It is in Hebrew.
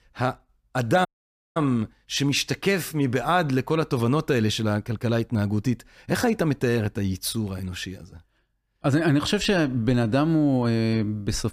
ה... אדם שמשתקף מבעד לכל התובנות האלה של הכלכלה ההתנהגותית, איך היית מתאר את הייצור האנושי הזה? אז אני, אני חושב שבן אדם הוא uh,